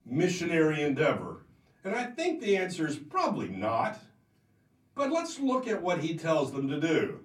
missionary endeavor. And I think the answer is probably not, but let's look at what he tells them to do